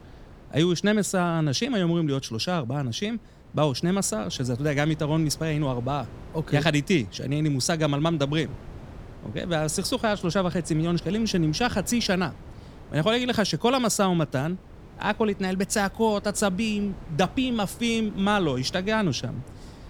היו 12 אנשים, היו אמורים להיות 3-4 אנשים, באו 12, שזה, אתה יודע, גם יתרון מספרי, היינו 4. Okay. יחד איתי, שאני אין לי מושג גם על מה מדברים. אוקיי? Okay? והסכסוך היה שלושה וחצי מיליון שקלים, שנמשך חצי שנה. ואני יכול להגיד לך שכל המסע ומתן, הכל התנהל בצעקות, עצבים, דפים עפים, מה לא, השתגענו שם.